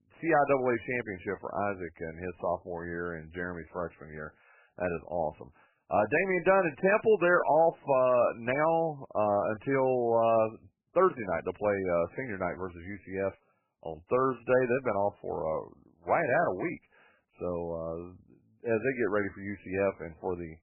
CIAA championship for Isaac and his sophomore year and Jeremy's freshman year. That is awesome. Uh, Damian Dunn and Temple, they're off uh, now uh, until uh, Thursday night to play uh, senior night versus UCF on Thursday. They've been off for uh, right at a week. So... Uh, as they get ready for UCF and for the